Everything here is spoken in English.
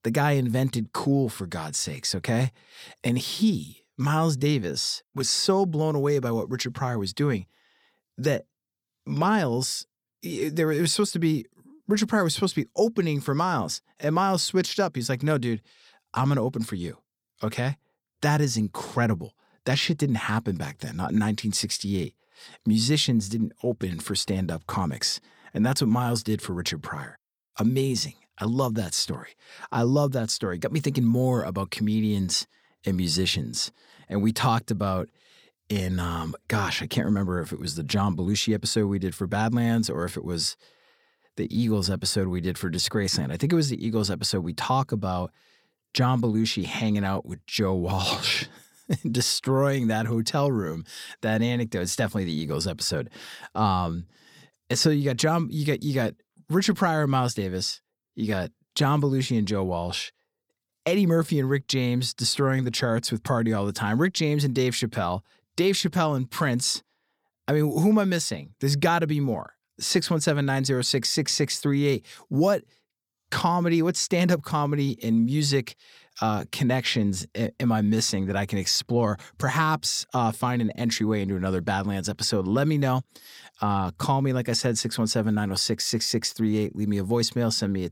The guy invented cool, for God's sakes, okay? And he, Miles Davis, was so blown away by what Richard Pryor was doing that Miles, it was supposed to be, Richard Pryor was supposed to be opening for Miles, and Miles switched up. He's like, no, dude, i'm going to open for you okay that is incredible that shit didn't happen back then not in 1968 musicians didn't open for stand-up comics and that's what miles did for richard pryor amazing i love that story i love that story got me thinking more about comedians and musicians and we talked about in um, gosh i can't remember if it was the john belushi episode we did for badlands or if it was the eagles episode we did for disgrace land i think it was the eagles episode we talk about John Belushi hanging out with Joe Walsh and destroying that hotel room. That anecdote. It's definitely the Eagles episode. Um, and so you got John, you got you got Richard Pryor and Miles Davis. You got John Belushi and Joe Walsh, Eddie Murphy and Rick James destroying the charts with party all the time. Rick James and Dave Chappelle, Dave Chappelle and Prince. I mean, who am I missing? There's gotta be more. 617-906-6638. What? Comedy, what stand-up comedy and music uh connections am I missing that I can explore? Perhaps uh, find an entryway into another Badlands episode. Let me know. Uh call me, like I said, 617-906-6638. Leave me a voicemail, send me a